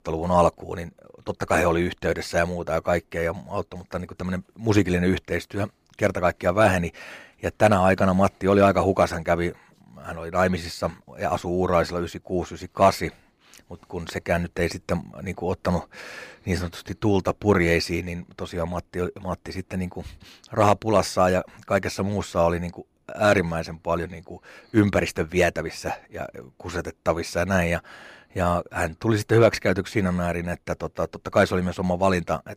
2000-luvun alkuun, niin totta kai he oli yhteydessä ja muuta ja kaikkea ja auttoi, mutta niin kuin tämmöinen musiikillinen yhteistyö kerta väheni. Ja tänä aikana Matti oli aika hukas, hän kävi hän oli naimisissa ja asui uuraisilla 96-98, mutta kun sekään nyt ei sitten niinku ottanut niin sanotusti tuulta purjeisiin, niin tosiaan Matti, Matti sitten niin kuin rahapulassaan ja kaikessa muussa oli niinku äärimmäisen paljon niin kuin, ympäristön vietävissä ja kusetettavissa ja näin. Ja, ja hän tuli sitten siinä määrin, että tota, totta kai se oli myös oma valinta,